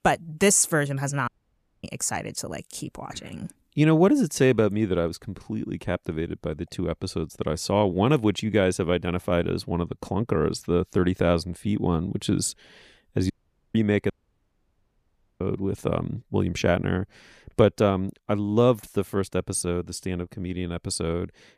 But this version has not excited to like keep watching. You know, what does it say about me that I was completely captivated by the two episodes that I saw? One of which you guys have identified as one of the clunkers, the 30,000 feet one, which is, as you remake of episode with um, William Shatner. But um, I loved the first episode, the stand up comedian episode,